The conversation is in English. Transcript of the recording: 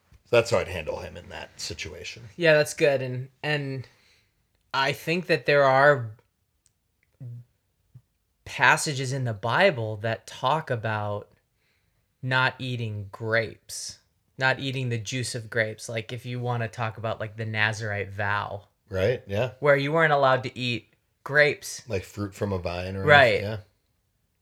that's how i'd handle him in that situation yeah that's good and and i think that there are Passages in the Bible that talk about not eating grapes, not eating the juice of grapes. Like, if you want to talk about like the Nazarite vow, right? Yeah, where you weren't allowed to eat grapes like fruit from a vine, or right? Anything, yeah,